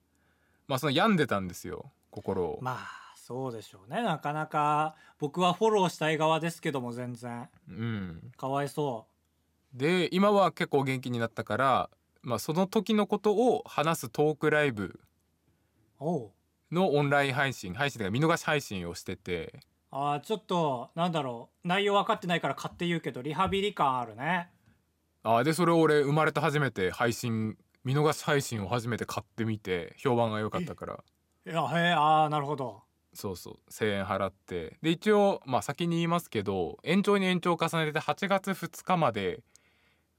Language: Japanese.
まあその病んでたんですよ。まあそうでしょうねなかなか僕はフォローしたい側ですけども全然うんかわいそうで今は結構元気になったから、まあ、その時のことを話すトークライブのオンライン配信配信と見逃し配信をしててああちょっとなんだろう内容分かってないから買って言うけどリハビリ感あるねあでそれを俺生まれて初めて配信見逃し配信を初めて買ってみて評判が良かったから。いやへーああなるほどそうそう1,000円払ってで一応まあ先に言いますけど延長に延長を重ねて8月2日まで